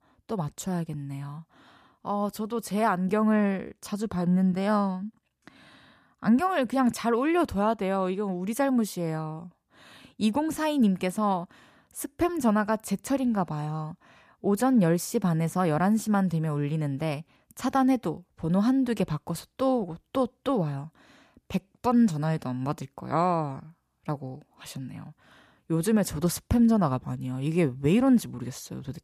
또 맞춰야겠네요. 어, 저도 제 안경을 자주 봤는데요. 안경을 그냥 잘 올려둬야 돼요. 이건 우리 잘못이에요. 2042님께서 스팸 전화가 제철인가 봐요. 오전 10시 반에서 11시만 되면 올리는데, 차단해도 번호 한두 개 바꿔서 또오 또, 또 와요. 100번 전화해도 안 받을 거야. 라고 하셨네요. 요즘에 저도 스팸 전화가 많이 요 이게 왜 이런지 모르겠어요,